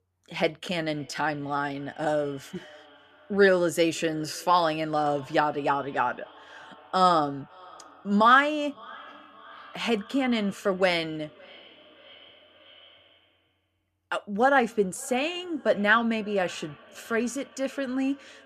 head timeline of realizations, falling in love, yada, yada, yada. Um, my headcanon for when uh, what i've been saying but now maybe i should phrase it differently